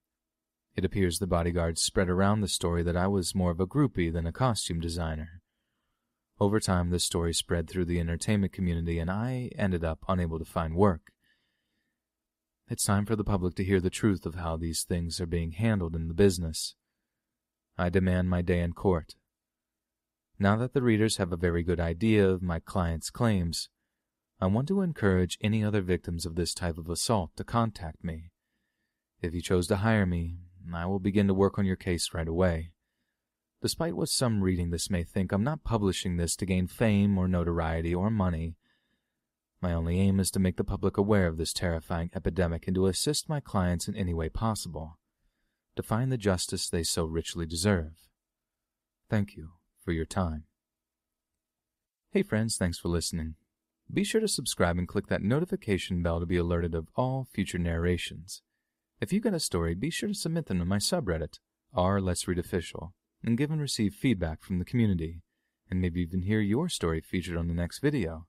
It appears the bodyguard spread around the story that I was more of a groupie than a costume designer. Over time, this story spread through the entertainment community, and I ended up unable to find work. It's time for the public to hear the truth of how these things are being handled in the business. I demand my day in court. Now that the readers have a very good idea of my client's claims, I want to encourage any other victims of this type of assault to contact me. If you chose to hire me, I will begin to work on your case right away. Despite what some reading this may think, I'm not publishing this to gain fame or notoriety or money. My only aim is to make the public aware of this terrifying epidemic and to assist my clients in any way possible to find the justice they so richly deserve. Thank you for your time. Hey, friends, thanks for listening. Be sure to subscribe and click that notification bell to be alerted of all future narrations. If you get a story, be sure to submit them to my subreddit, r. let Read and give and receive feedback from the community, and maybe even hear your story featured on the next video.